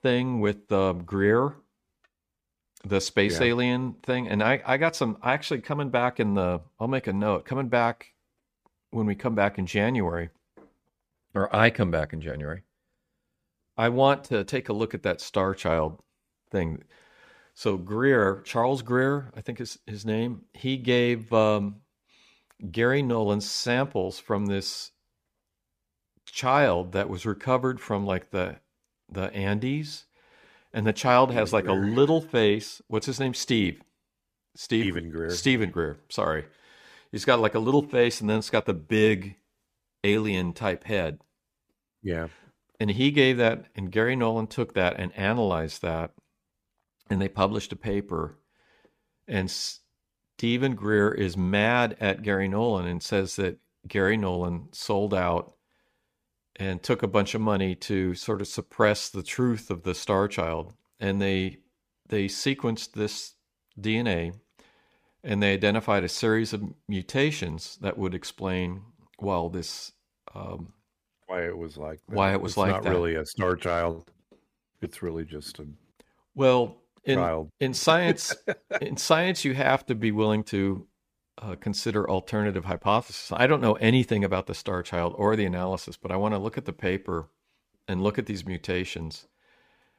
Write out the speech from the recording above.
thing with the uh, Greer, the space yeah. alien thing. And I, I got some actually coming back in the. I'll make a note coming back when we come back in January, or I come back in January. I want to take a look at that Star Child thing. So Greer, Charles Greer, I think is his name, he gave um, Gary Nolan samples from this child that was recovered from like the the Andes. And the child has like a little face. What's his name? Steve. Steve Stephen Greer. Steven Greer, sorry. He's got like a little face and then it's got the big alien type head. Yeah. And he gave that, and Gary Nolan took that and analyzed that, and they published a paper. And Stephen Greer is mad at Gary Nolan and says that Gary Nolan sold out and took a bunch of money to sort of suppress the truth of the Star Child. And they they sequenced this DNA, and they identified a series of mutations that would explain well, this. Um, why it was like that. why it was it's like not that. really a star child it's really just a well child. In, in science in science you have to be willing to uh, consider alternative hypotheses i don't know anything about the star child or the analysis but i want to look at the paper and look at these mutations